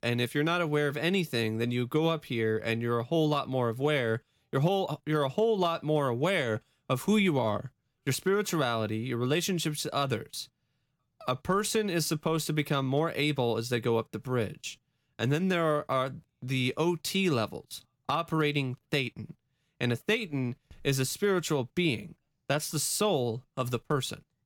and if you're not aware of anything then you go up here and you're a whole lot more aware you're, whole, you're a whole lot more aware of who you are your spirituality your relationships to others a person is supposed to become more able as they go up the bridge and then there are, are the ot levels operating thetan and a thetan is a spiritual being that's the soul of the person